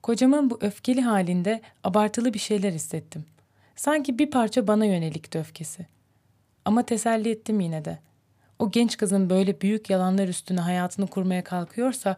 Kocamın bu öfkeli halinde abartılı bir şeyler hissettim. Sanki bir parça bana yönelik öfkesi. Ama teselli ettim yine de. O genç kızın böyle büyük yalanlar üstüne hayatını kurmaya kalkıyorsa